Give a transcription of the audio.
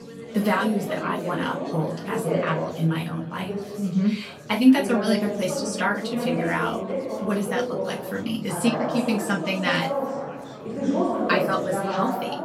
the values that I want to uphold as an adult in my own life. Mm-hmm. I think that's a really good place to start to figure out what does that look like for me? Is secret keeping something that I felt was healthy,